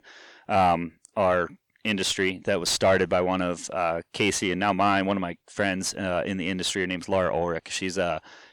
um, our industry that was started by one of uh, Casey and now mine, one of my friends uh, in the industry. Her name's Laura Ulrich. She's uh,